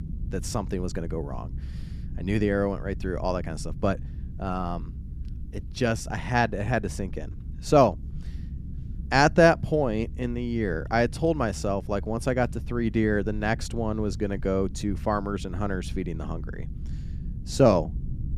that something was going to go wrong. I knew the arrow went right through all that kind of stuff, but um it just I had it had to sink in. So. At that point in the year, I had told myself like once I got to three deer, the next one was going to go to farmers and hunters feeding the hungry. So